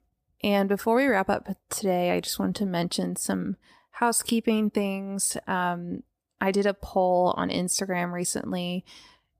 and before we wrap up today i just want to mention some housekeeping things um, i did a poll on instagram recently